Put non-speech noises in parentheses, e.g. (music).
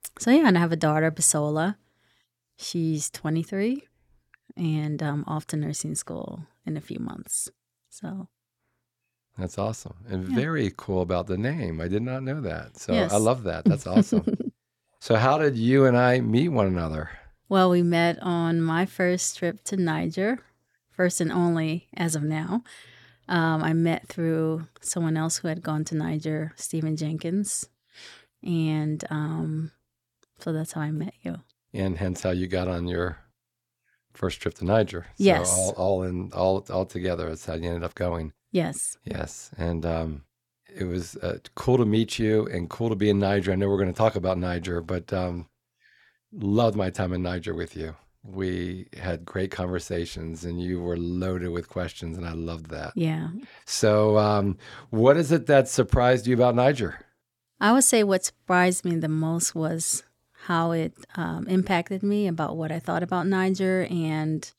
So, yeah, and I have a daughter, Basola. She's 23 and um, off to nursing school in a few months. So, that's awesome. And very cool about the name. I did not know that. So, I love that. That's awesome. (laughs) So, how did you and I meet one another? Well, we met on my first trip to Niger, first and only as of now. Um, I met through someone else who had gone to Niger, Stephen Jenkins and um, so that's how i met you and hence how you got on your first trip to niger so yes all, all in all all together that's how you ended up going yes yes and um, it was uh, cool to meet you and cool to be in niger i know we're going to talk about niger but um, loved my time in niger with you we had great conversations and you were loaded with questions and i loved that yeah so um, what is it that surprised you about niger I would say what surprised me the most was how it um, impacted me about what I thought about Niger and